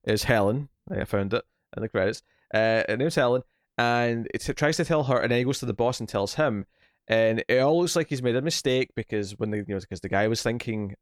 is Helen. I found it in the credits. Uh, her name's Helen, and it tries to tell her, and then he goes to the boss and tells him, and it all looks like he's made a mistake because when the you know, because the guy was thinking,